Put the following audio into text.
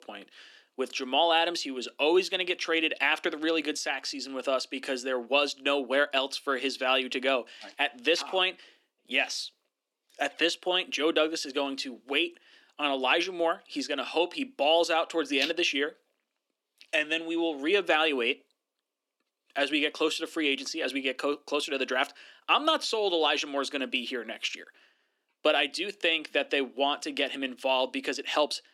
point. With Jamal Adams, he was always going to get traded after the really good sack season with us because there was nowhere else for his value to go. At this oh. point, yes. At this point, Joe Douglas is going to wait on Elijah Moore. He's going to hope he balls out towards the end of this year. And then we will reevaluate as we get closer to free agency as we get co- closer to the draft i'm not sold elijah moore is going to be here next year but i do think that they want to get him involved because it helps